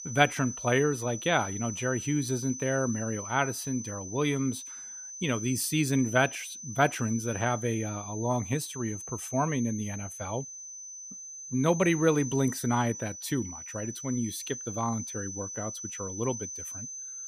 veteran players like yeah, you know Jerry Hughes isn't there, Mario Addison, Daryl Williams, you know these seasoned vet- veterans that have a, a long history of performing in the NFL. Nobody really blinks an eye at that too much, right? It's when you skip the voluntary workouts, which are a little bit different.